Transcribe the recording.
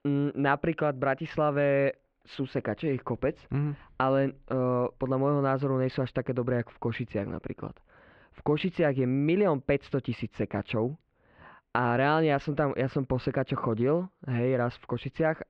m, napríklad v Bratislave sú sekače, je ich kopec, mm-hmm. ale uh, podľa môjho názoru nie sú až také dobré ako v Košiciach napríklad. V Košiciach je 1 500 000 sekačov. A reálne, ja som tam, ja som po sekačoch chodil, hej, raz v Košiciach